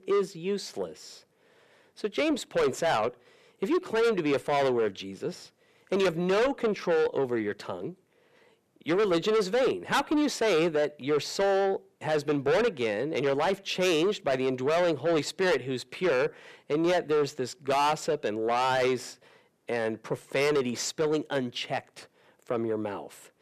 is useless so james points out if you claim to be a follower of jesus and you have no control over your tongue your religion is vain how can you say that your soul has been born again and your life changed by the indwelling holy spirit who's pure and yet there's this gossip and lies and profanity spilling unchecked from your mouth